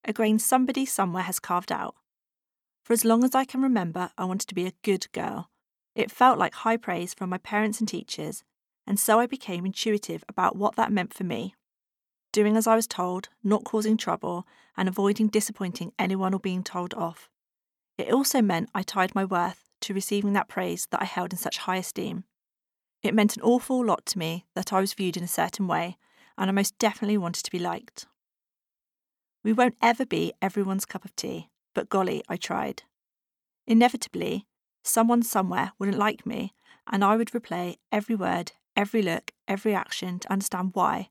a grain somebody somewhere has carved out. For as long as I can remember, I wanted to be a good girl. It felt like high praise from my parents and teachers, and so I became intuitive about what that meant for me doing as I was told, not causing trouble, and avoiding disappointing anyone or being told off. It also meant I tied my worth to receiving that praise that I held in such high esteem. It meant an awful lot to me that I was viewed in a certain way, and I most definitely wanted to be liked. We won't ever be everyone's cup of tea. But, golly, I tried inevitably, someone somewhere wouldn't like me, and I would replay every word, every look, every action to understand why